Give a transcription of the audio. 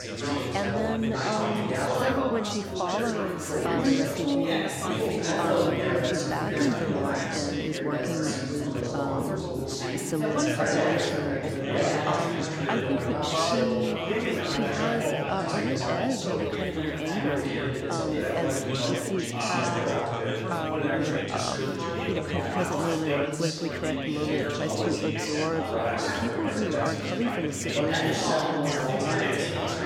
and then um when she follows uh the refugees um when she's back in vermont and is working with um a similar population um i think that she she has a, a real edge and a kind of an anger um as she sees how our um you know kind of present moment or politically correct moment tries to absorb people who are coming from the situation of intense trauma